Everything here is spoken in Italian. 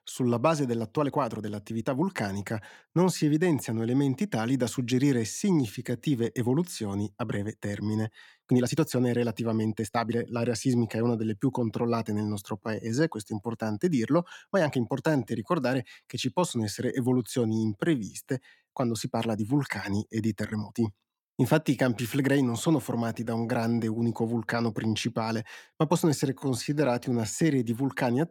sulla base dell'attuale quadro dell'attività vulcanica non si evidenziano elementi tali da suggerire significative evoluzioni a breve termine. Quindi la situazione è relativamente stabile, l'area sismica è una delle più controllate nel nostro paese, questo è importante dirlo, ma è anche importante ricordare che ci possono essere evoluzioni impreviste quando si parla di vulcani e di terremoti. Infatti i Campi Flegrei non sono formati da un grande unico vulcano principale, ma possono essere considerati una serie di vulcani